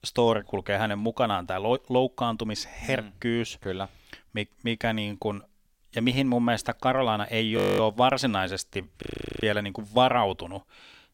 story kulkee hänen mukanaan, tämä loukkaantumisherkkyys, mm. mikä niin kuin, ja mihin mun mielestä Karolaina ei ole varsinaisesti vielä niin kuin varautunut.